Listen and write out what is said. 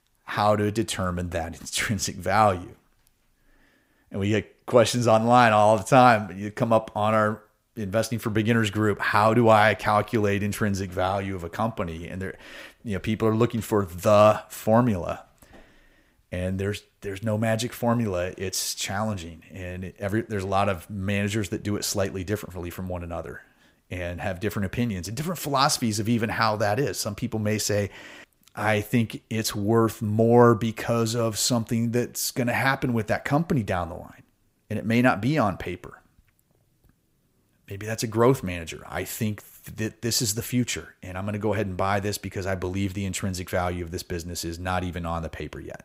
how to determine that intrinsic value. And we get questions online all the time, you come up on our investing for beginners group how do i calculate intrinsic value of a company and there you know people are looking for the formula and there's there's no magic formula it's challenging and every there's a lot of managers that do it slightly differently from one another and have different opinions and different philosophies of even how that is some people may say i think it's worth more because of something that's going to happen with that company down the line and it may not be on paper maybe that's a growth manager i think that th- this is the future and i'm going to go ahead and buy this because i believe the intrinsic value of this business is not even on the paper